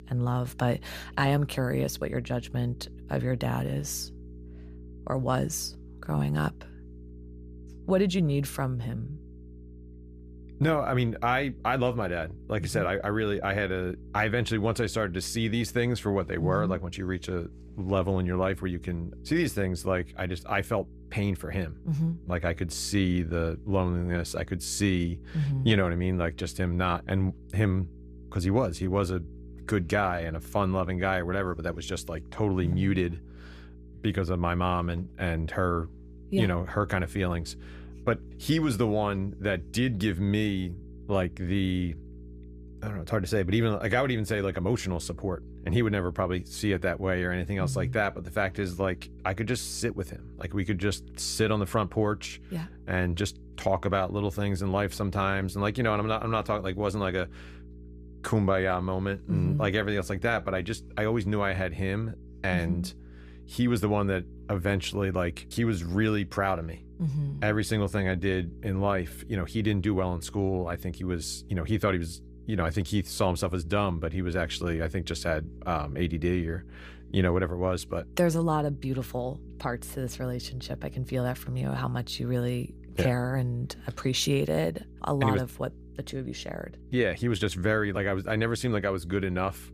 and love, but I am curious what your judgment. Of your dad is, or was, growing up. What did you need from him? No, I mean, I I love my dad. Like I said, mm-hmm. I, I really I had a. I eventually once I started to see these things for what they were. Mm-hmm. Like once you reach a level in your life where you can see these things, like I just I felt pain for him. Mm-hmm. Like I could see the loneliness. I could see, mm-hmm. you know what I mean. Like just him not and him because he was. He was a good guy and a fun loving guy or whatever, but that was just like totally mm-hmm. muted because of my mom and and her yeah. you know, her kind of feelings. But he was the one that did give me like the I don't know, it's hard to say, but even like I would even say like emotional support. And he would never probably see it that way or anything mm-hmm. else like that. But the fact is like I could just sit with him. Like we could just sit on the front porch yeah. and just talk about little things in life sometimes. And like, you know, and I'm not I'm not talking like wasn't like a Kumbaya moment and mm-hmm. like everything else, like that. But I just, I always knew I had him. And mm-hmm. he was the one that eventually, like, he was really proud of me. Mm-hmm. Every single thing I did in life, you know, he didn't do well in school. I think he was, you know, he thought he was, you know, I think he saw himself as dumb, but he was actually, I think just had um, ADD or, you know, whatever it was. But there's a lot of beautiful parts to this relationship. I can feel that from you, how much you really yeah. care and appreciated a lot was- of what two of you shared yeah he was just very like i was i never seemed like i was good enough